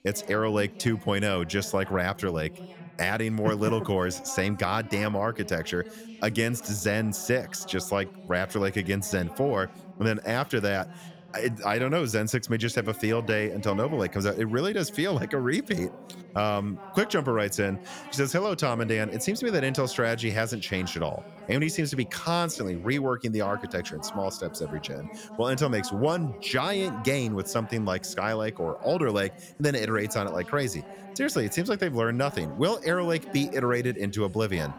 it's aero lake 2.0 just like raptor lake adding more little cores same goddamn architecture against zen 6 just like raptor lake against zen 4 and then after that I, I don't know. Zen Six may just have a field day until Noble Lake comes out. It really does feel like a repeat. Um, Quick Jumper writes in. She says, Hello, Tom and Dan. It seems to me that Intel's strategy hasn't changed at all. AMD seems to be constantly reworking the architecture in small steps every gen. While well, Intel makes one giant gain with something like Skylake or Alder Lake and then iterates on it like crazy. Seriously, it seems like they've learned nothing. Will Arrow Lake be iterated into oblivion?